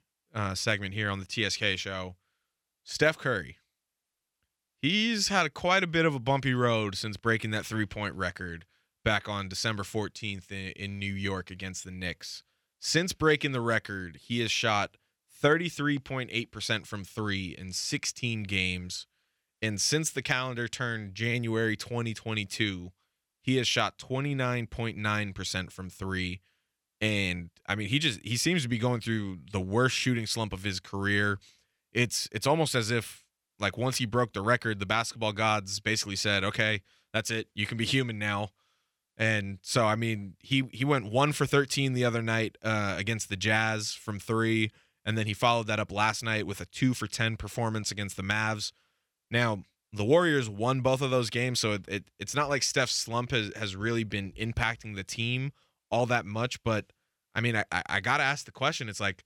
uh, segment here on the TSK show. Steph Curry He's had a quite a bit of a bumpy road since breaking that three-point record back on December 14th in, in New York against the Knicks. Since breaking the record, he has shot 33.8% from 3 in 16 games, and since the calendar turned January 2022, he has shot 29.9% from 3, and I mean he just he seems to be going through the worst shooting slump of his career. It's it's almost as if like once he broke the record the basketball gods basically said okay that's it you can be human now and so i mean he he went one for 13 the other night uh against the jazz from three and then he followed that up last night with a two for ten performance against the mavs now the warriors won both of those games so it, it, it's not like steph slump has has really been impacting the team all that much but i mean i i, I gotta ask the question it's like